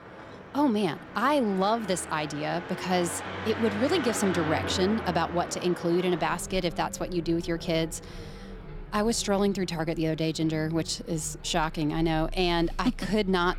Oh man, I love this idea because. It would really give some direction about what to include in a basket if that's what you do with your kids. I was strolling through Target the other day, Ginger, which is shocking, I know. And I could not